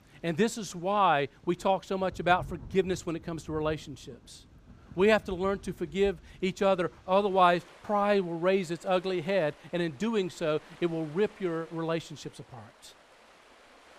And this is why we talk so much about forgiveness when it comes to relationships. We have to learn to forgive each other, otherwise, pride will raise its ugly head, and in doing so, it will rip your relationships apart